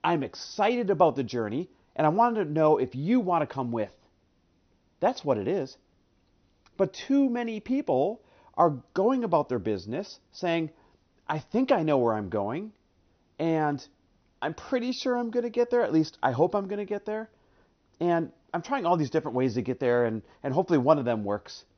i'm excited about the journey and i want to know if you want to come with that's what it is but too many people are going about their business saying i think i know where i'm going and i'm pretty sure i'm gonna get there at least i hope i'm gonna get there and i'm trying all these different ways to get there and, and hopefully one of them works